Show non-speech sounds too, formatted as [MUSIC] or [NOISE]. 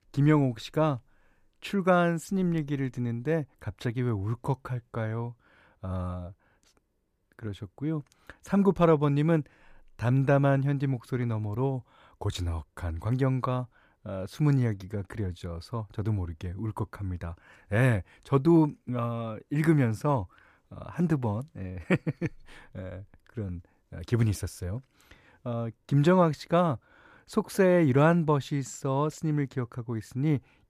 김영옥 씨가 출간 스님 얘기를 듣는데 갑자기 왜 울컥할까요? 아 그러셨고요. 삼구팔아버님은 담담한 현지 목소리 너머로 고즈넉한 광경과 아, 숨은 이야기가 그려져서 저도 모르게 울컥합니다. 예. 저도 어, 읽으면서 어, 한두번 [LAUGHS] 그런 어, 기분이 있었어요. 어 김정학 씨가 속세에 이러한 벗이 있어 스님을 기억하고 있으니